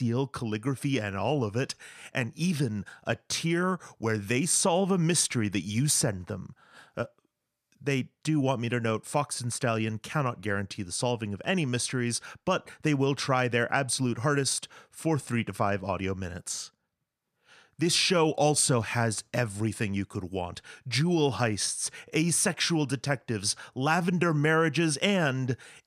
calligraphy, and all of it, and even a tier where they solve a mystery that you send them. Uh, they do want me to note Fox and Stallion cannot guarantee the solving of any mysteries, but they will try their absolute hardest for three to five audio minutes. This show also has everything you could want jewel heists, asexual detectives, lavender marriages, and